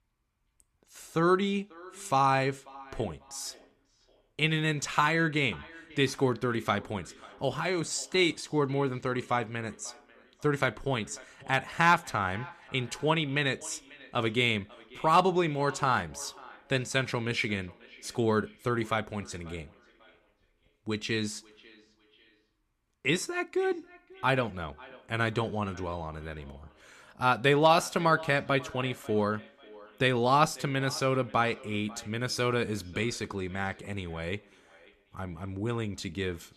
thirty-five points. In an entire game, they scored thirty-five points. Ohio State scored more than thirty-five minutes, thirty-five points at halftime in twenty minutes. Of a game, probably more times than Central Michigan scored 35 points in a game, which is is that good? I don't know, and I don't want to dwell on it anymore. Uh, they lost to Marquette by 24. They lost to Minnesota by eight. Minnesota is basically MAC anyway. I'm I'm willing to give